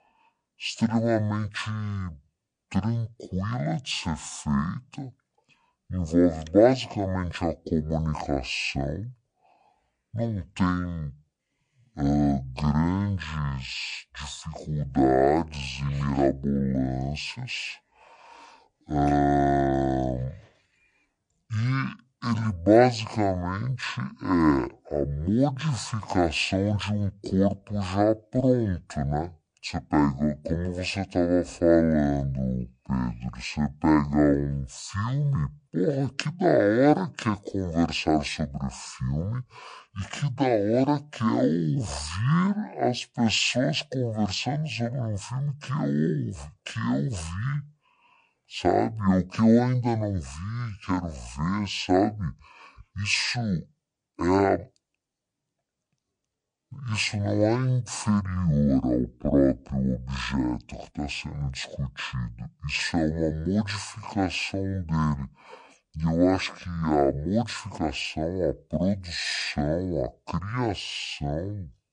extremamente Tranquila de ser feita, envolve basicamente a comunicação, não tem uh, grandes dificuldades e mirabolâncias. Uh, e ele basicamente é a modificação de um corpo já pronto, né? Você pega, como você estava falando, Pedro, você pega um filme, porra, que da hora que é conversar sobre o filme, e que da hora que é ouvir as pessoas conversando sobre um filme que eu, que eu vi, sabe? Ou que eu ainda não vi quero ver, sabe? Isso é a. Isso não é inferior ao próprio objeto que está sendo discutido. Isso é uma modificação dele. E eu acho que a modificação, a produção, a criação,